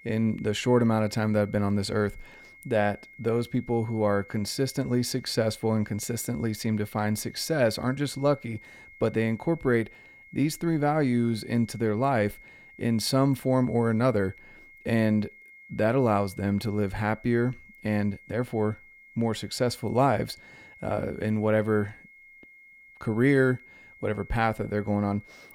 in the short amount of time that i've been on this earth that those people who are consistently successful and consistently seem to find success aren't just lucky, but they incorporate these three values into their life in some form or another, and that allows them to live happier and therefore more successful lives uh, in whatever career, whatever path that they're going on.